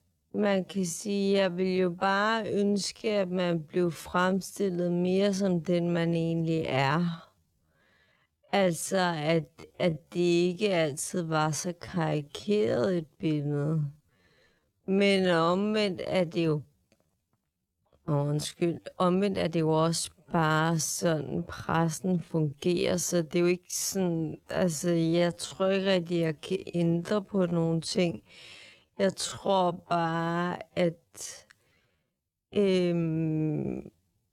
man kan sige, at jeg vil jo bare ønske, at man blev fremstillet mere som den, man egentlig er. Altså, at, at det ikke altid var så karikeret et billede. Men omvendt er det jo Undskyld. Omvendt er det jo også bare sådan, pressen fungerer, så det er jo ikke sådan... Altså, jeg tror ikke rigtig, at jeg kan ændre på nogen ting. Jeg tror bare, at øhm,